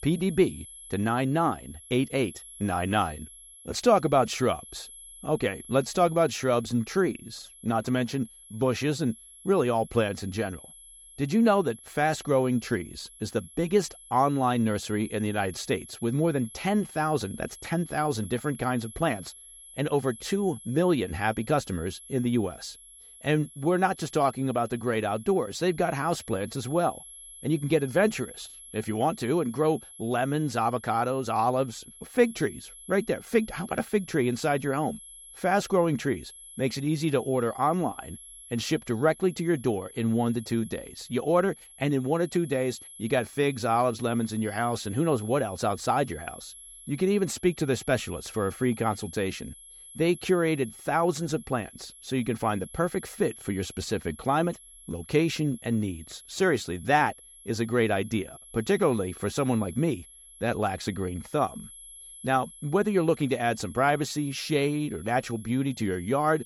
PDB to 998899. Let's talk about shrubs. Okay, let's talk about shrubs and trees, not to mention bushes and really all plants in general. Did you know that Fast Growing Trees is the biggest online nursery in the United States with more than 10,000 that's 10,000 different kinds of plants and over 2 million happy customers in the US. And we're not just talking about the great outdoors. They've got houseplants as well. And you can get adventurous if you want to and grow lemons, avocados, olives, fig trees right there. Fig, how about a fig tree inside your home? Fast Growing Trees makes it easy to order online and ship directly to your door in one to two days. You order, and in one or two days you got figs, olives, lemons in your house, and who knows what else outside your house. You can even speak to the specialists for a free consultation. They curated thousands of plants so you can find the perfect fit for your specific climate, location, and needs. Seriously that is a great idea, particularly for someone like me that lacks a green thumb. Now, whether you're looking to add some privacy, shade, or natural beauty to your yard,